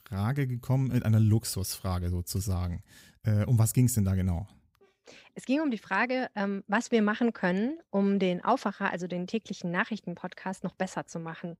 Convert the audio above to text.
gekommen, mit einer Luxusfrage sozusagen. Äh, um was ging es denn da genau? Es ging um die Frage, ähm, was wir machen können, um den Aufwacher, also den täglichen Nachrichtenpodcast, noch besser zu machen.